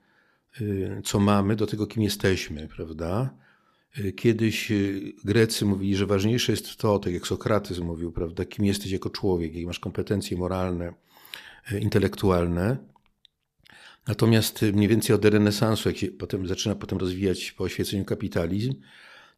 co mamy, do tego, kim jesteśmy, prawda? Kiedyś Grecy mówili, że ważniejsze jest to, tak jak Sokrates mówił, prawda, kim jesteś jako człowiek, jak masz kompetencje moralne, intelektualne. Natomiast mniej więcej od renesansu, jak się potem zaczyna potem rozwijać po oświeceniu kapitalizm,